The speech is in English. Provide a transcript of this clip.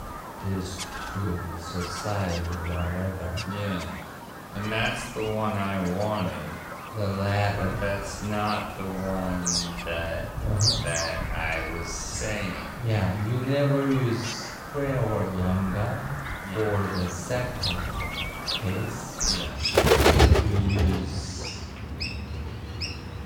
this to the society or whatever. Yeah, and that's the one I wanted. The latter. But that's not the one that uh-huh. that I was saying. Yeah, you never use Korean word "yangam" for yeah. the second case. Yeah, we use.